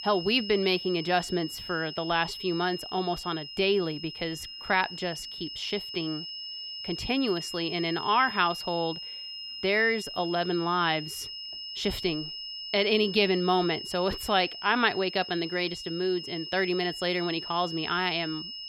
Hell, we've been making adjustments for the last few months almost on a daily because crap just keeps shifting continuously and in our household there's 11 lives shifting at any given moment. So it's like I might wake up in the greatest of moods and 30 minutes later when he calls me I am